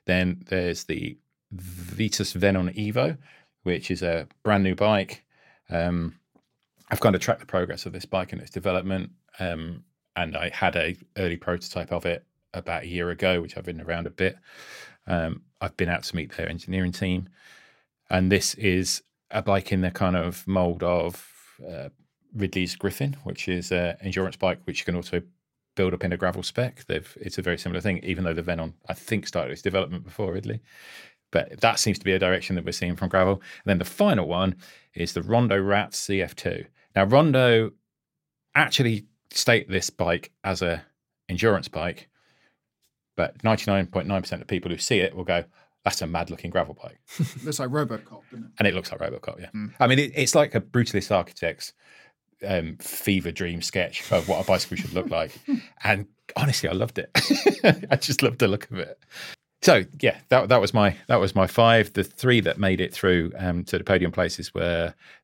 then there's the vitus venon evo which is a brand new bike um, i've kind of tracked the progress of this bike and its development um, and i had a early prototype of it about a year ago which i've been around a bit um, i've been out to meet their engineering team and this is a bike in the kind of mold of uh, ridley's griffin which is an endurance bike which you can also Build up in a gravel spec, they've it's a very similar thing, even though the Venon, I think, started its development before Ridley. Really. But that seems to be a direction that we're seeing from gravel. And then the final one is the Rondo rat CF2. Now, Rondo actually state this bike as a endurance bike, but 99.9% of people who see it will go, That's a mad looking gravel bike. it looks like Robocop, it? and it looks like Robocop, yeah. Mm. I mean, it, it's like a brutalist architect's. Um, fever dream sketch of what a bicycle should look like and honestly i loved it i just loved the look of it so yeah that, that was my that was my five the three that made it through um, to the podium places were